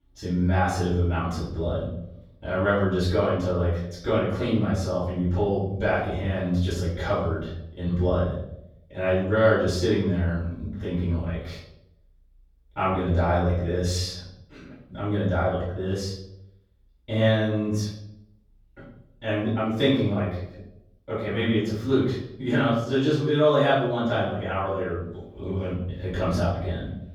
it's a massive amount of blood. I remember just going to like going to clean myself, and you pull back a hand just like covered in blood. And I remember just sitting there thinking, like, I'm gonna die like this. I'm gonna die like this. And and I'm thinking, like, okay, maybe it's a fluke, you know? So just it only happened one time. Like an hour later, it comes out again.